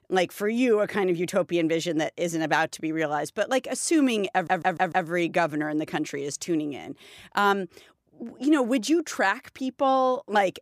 Like for you, a kind of utopian vision that isn't about to be realized, but like assuming every governor in the country is tuning in, um, you know, would you track people? Like,